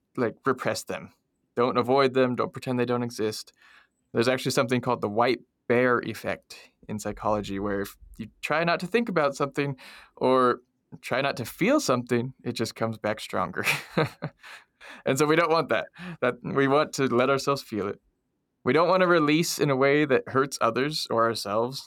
like repress them don't avoid them don't pretend they don't exist there's actually something called the white bear effect in psychology where if you try not to think about something or try not to feel something it just comes back stronger and so we don't want that that we want to let ourselves feel it we don't want to release in a way that hurts others or ourselves